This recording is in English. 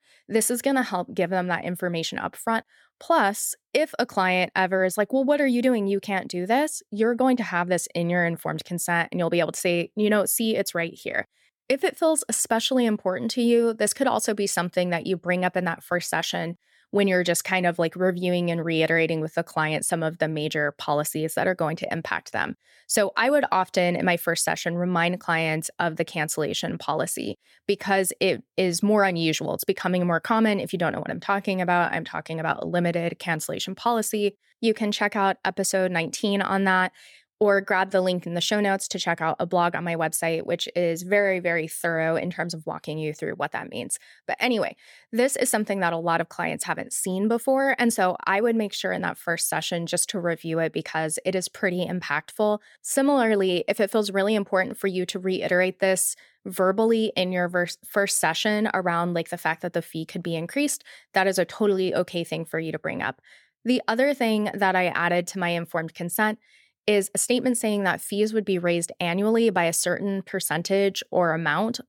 this is gonna help give them that information upfront. Plus, if a client ever is like, well, what are you doing? You can't do this. You're going to have this in your informed consent and you'll be able to say, you know, see, it's right here. If it feels especially important to you, this could also be something that you bring up in that first session. When you're just kind of like reviewing and reiterating with the client some of the major policies that are going to impact them. So, I would often in my first session remind clients of the cancellation policy because it is more unusual. It's becoming more common. If you don't know what I'm talking about, I'm talking about a limited cancellation policy. You can check out episode 19 on that or grab the link in the show notes to check out a blog on my website which is very very thorough in terms of walking you through what that means. But anyway, this is something that a lot of clients haven't seen before and so I would make sure in that first session just to review it because it is pretty impactful. Similarly, if it feels really important for you to reiterate this verbally in your vers- first session around like the fact that the fee could be increased, that is a totally okay thing for you to bring up. The other thing that I added to my informed consent is a statement saying that fees would be raised annually by a certain percentage or amount